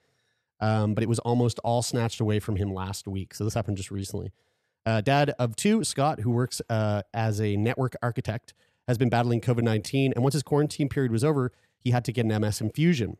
um, but it was almost all snatched away from him last week so this happened just recently uh, dad of two scott who works uh, as a network architect has been battling COVID 19. And once his quarantine period was over, he had to get an MS infusion,